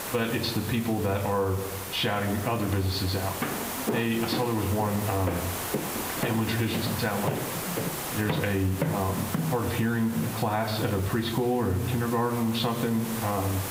but it's the people that are shouting other businesses out. Hey, I saw there was one um family traditions in town like there's a um hard of hearing class at a preschool or a kindergarten or something um